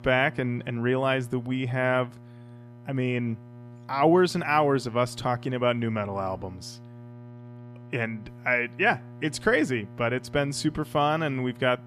back and and realize that we have I mean Hours and hours of us talking about new metal albums, and I yeah it's crazy, but it's been super fun, and we've got